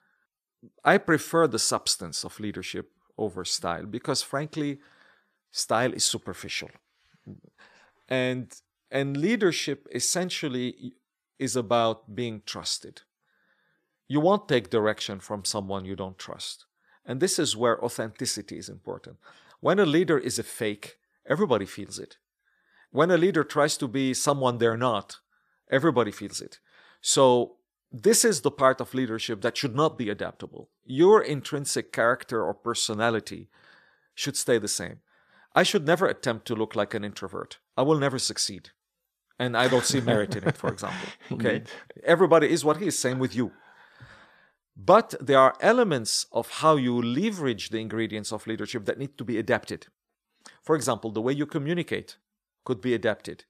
I prefer the substance of leadership over style because frankly style is superficial. And and leadership essentially is about being trusted. You won't take direction from someone you don't trust. And this is where authenticity is important. When a leader is a fake, everybody feels it. When a leader tries to be someone they're not, everybody feels it. So, this is the part of leadership that should not be adaptable. Your intrinsic character or personality should stay the same. I should never attempt to look like an introvert, I will never succeed and I don't see merit in it for example okay Indeed. everybody is what he is same with you but there are elements of how you leverage the ingredients of leadership that need to be adapted for example the way you communicate could be adapted